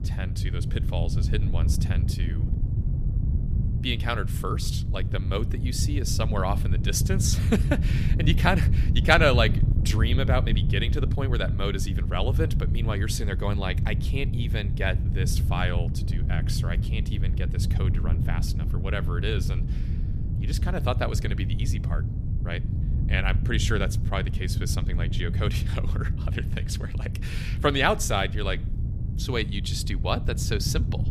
tend to those pitfalls as hidden ones tend to be encountered first, like the moat that you see is somewhere off in the distance. and you kind of you kind of like dream about maybe getting to the point where that mode is even relevant, but meanwhile you're sitting there going, like, I can't even get this file to do X, or I can't even get this code to run fast enough, or whatever it is. And you just kind of thought that was going to be the easy part, right? And I'm pretty sure that's probably the case with something like geocoding or other things, where like from the outside, you're like, So wait, you just do what? That's so simple.